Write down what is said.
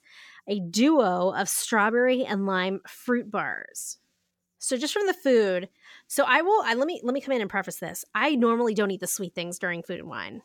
a duo of strawberry and lime fruit bars so just from the food so i will I, let me let me come in and preface this i normally don't eat the sweet things during food and wine